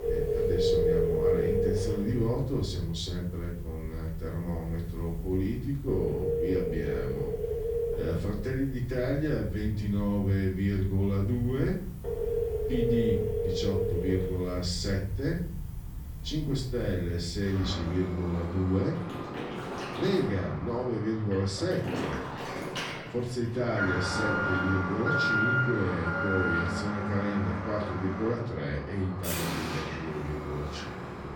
E adesso andiamo alle intenzioni di voto. Siamo sempre con termometro politico. Qui abbiamo eh, Fratelli d'Italia 29,2, PD 18,7, 5 Stelle 16,2. Lega 9,7 Forza Italia 7,5 poi Azione Calenda 4,3 e Italia Viva